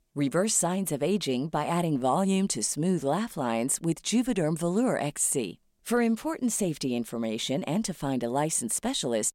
Reverse signs of aging by adding volume to smooth laugh lines with Juvederm Volure XC. For important safety information and to find a licensed specialist,